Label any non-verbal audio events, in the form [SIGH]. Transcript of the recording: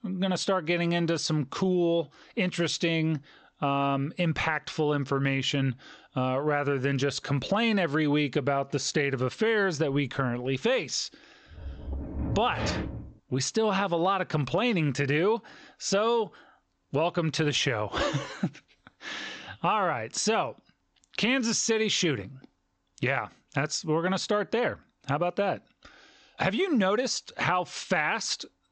i'm going to start getting into some cool interesting um, impactful information uh, rather than just complain every week about the state of affairs that we currently face but we still have a lot of complaining to do so welcome to the show [LAUGHS] all right so kansas city shooting yeah that's we're going to start there how about that have you noticed how fast